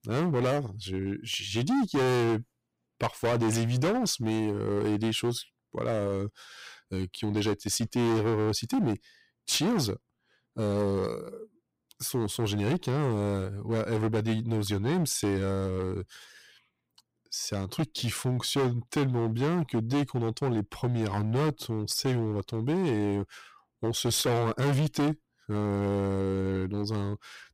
voilà, Je, j'ai dit qu'il y avait parfois des évidences, mais euh, et des choses voilà euh, euh, qui ont déjà été citées, citées. Mais Cheers, euh, son, son générique, générique, hein, euh, Everybody knows your name, c'est euh, c'est un truc qui fonctionne tellement bien que dès qu'on entend les premières notes, on sait où on va tomber et on se sent invité dans un,